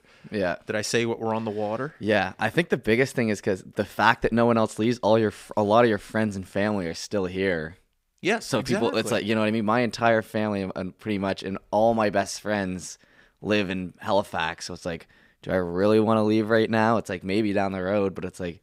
Yeah. Did I say what we're on the water? Yeah. I think the biggest thing is because the fact that no one else leaves, all your a lot of your friends and family are still here. Yeah, so, so exactly. people it's like, you know what I mean? My entire family and pretty much and all my best friends live in Halifax, so it's like, do I really want to leave right now? It's like maybe down the road, but it's like